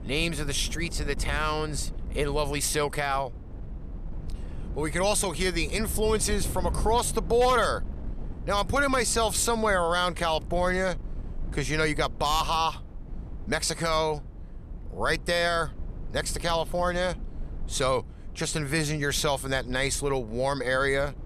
Names of the streets and the towns in lovely SoCal. But we can also hear the influences from across the border. Now, I'm putting myself somewhere around California because, you know, you got Baja, Mexico, right there next to California. So just envision yourself in that nice little warm area,